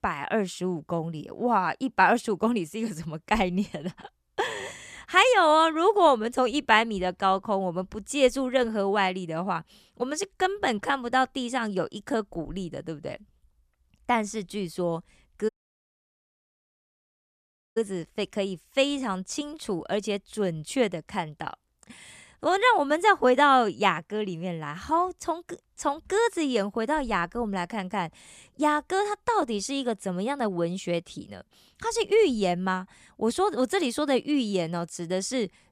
百二十五公里。哇，一百二十五公里是一个什么概念呢、啊？还有哦，如果我们从一百米的高空，我们不借助任何外力的话，我们是根本看不到地上有一颗谷粒的，对不对？但是据说鸽子非可以非常清楚而且准确的看到。我、哦、让我们再回到雅歌里面来，好，从鸽从鸽子眼回到雅歌，我们来看看雅歌它到底是一个怎么样的文学体呢？它是预言吗？我说我这里说的预言哦，指的是。